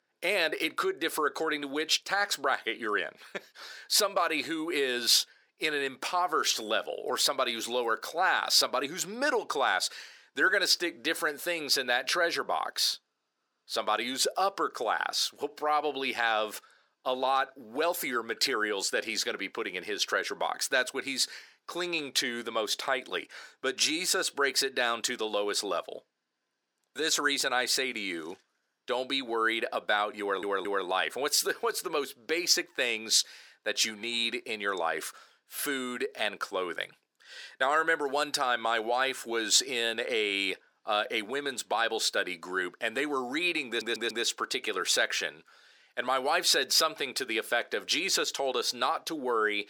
And it could differ according to which tax bracket you're in. Somebody who is in an impoverished level or somebody who's lower class, somebody who's middle class, they're going to stick different things in that treasure box. Somebody who's upper class will probably have a lot wealthier materials that he's going to be putting in his treasure box. That's what he's clinging to the most tightly. But Jesus breaks it down to the lowest level. This reason I say to you, don't be worried about your life. What's the what's the most basic things that you need in your life? food and clothing. Now I remember one time my wife was in a uh, a women's Bible study group and they were reading this particular section and my wife said something to the effect of Jesus told us not to worry